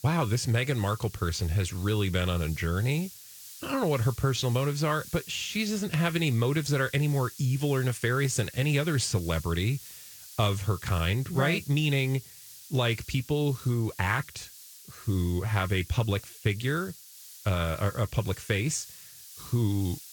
"Wow, this Meghan Markle person has really been on a journey." I don't know what her personal motives are, but she doesn't have any motives that are any more evil or nefarious than any other celebrity of her kind, right? right. Meaning, like people who act, who have a public figure, uh, or a public face, who